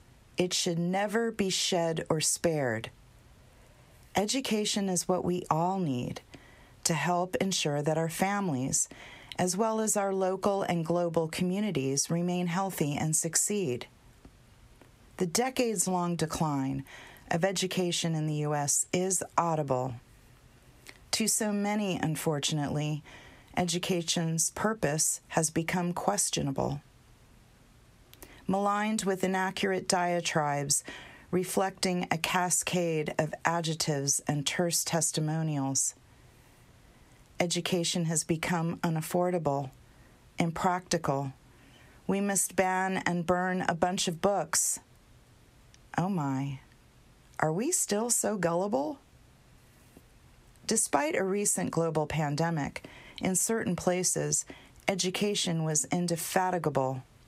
it should never be shed or spared. Education is what we all need to help ensure that our families. As well as our local and global communities remain healthy and succeed. The decades long decline of education in the U.S. is audible. To so many, unfortunately, education's purpose has become questionable. Maligned with inaccurate diatribes, reflecting a cascade of adjectives and terse testimonials, Education has become unaffordable, impractical. We must ban and burn a bunch of books. Oh my, are we still so gullible? Despite a recent global pandemic, in certain places, education was indefatigable